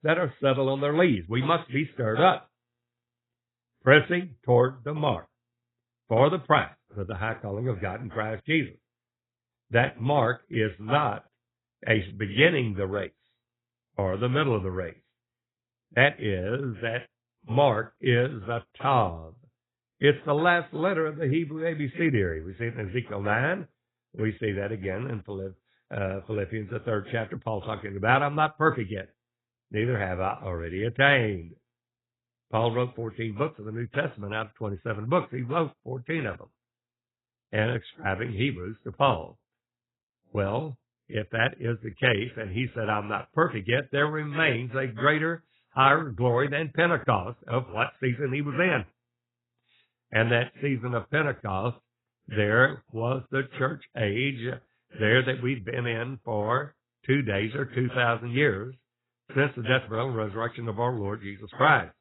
that are settled on their leaves. We must be stirred up, pressing toward the mark for the prize of the high calling of God in Christ Jesus. That mark is not a beginning the race or the middle of the race. That is that mark is the Tov. It's the last letter of the Hebrew ABC theory. We see it in Ezekiel 9. We see that again in Philippians, uh, Philippians, the third chapter, Paul talking about, I'm not perfect yet, neither have I already attained. Paul wrote 14 books of the New Testament out of 27 books. He wrote 14 of them and ascribing Hebrews to Paul. Well, if that is the case and he said, I'm not perfect yet, there remains a greater, higher glory than Pentecost of what season he was in. And that season of Pentecost. There was the church age there that we've been in for two days or 2,000 years since the death, burial, and resurrection of our Lord Jesus Christ.